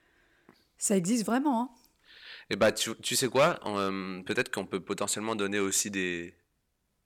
Ça existe vraiment. Hein. Et bah, tu, tu sais quoi on, euh, Peut-être qu'on peut potentiellement donner aussi des,